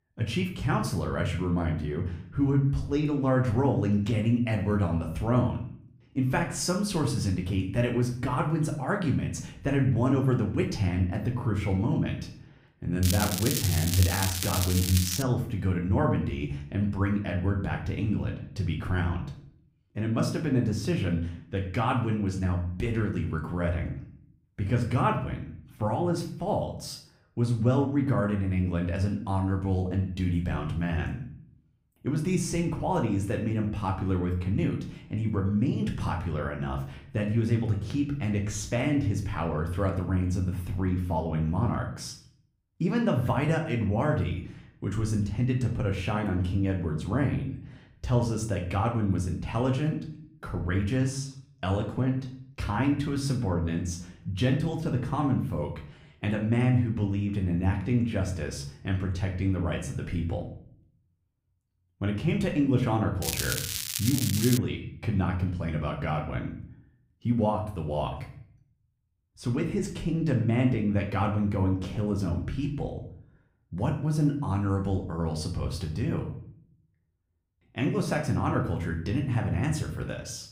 a chief counselor, I should remind you, who had played a large role in getting Edward on the throne. In fact, some sources indicate that it was Godwin's arguments that had won over the Witan at the crucial moment. And then that Witan had asked Godwin himself to go to Normandy and bring Edward back to England to be crowned. And it must have been a decision that Godwin was now bitterly regretting. Because Godwin, for all his faults, was well regarded in England as an honorable and duty-bound man. It was these same qualities that made him popular with Canute, and he remained popular enough that he was able to keep and expand his power throughout the reigns of the three following monarchs. Even the Vita Edwardi, which was intended to put a shine on King Edward's reign, tells us that Godwin was intelligent, courageous, eloquent, kind to his subordinates, gentle to the common folk, and a man who believed in enacting justice and protecting the rights of the people. When it came to English honor culture, you really could not complain about Godwin. He walked the walk. So, with his king demanding that Godwin go and kill his own people, what was an honorable earl supposed to do? Anglo Saxon honor culture didn't have an answer for this.